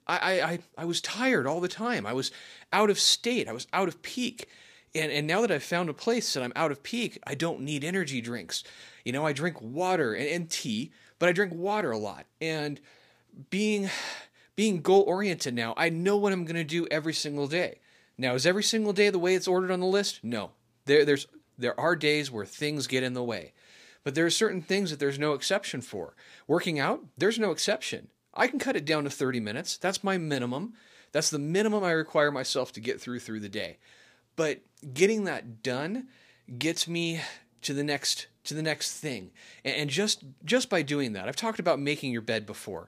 I, I, I was tired all the time. I was out of state. I was out of peak. And, and now that I've found a place that I'm out of peak, I don't need energy drinks. You know, I drink water and, and tea, but I drink water a lot. And being, being goal-oriented now, I know what I'm going to do every single day now is every single day the way it's ordered on the list no there, there's, there are days where things get in the way but there are certain things that there's no exception for working out there's no exception i can cut it down to 30 minutes that's my minimum that's the minimum i require myself to get through through the day but getting that done gets me to the next to the next thing and just just by doing that i've talked about making your bed before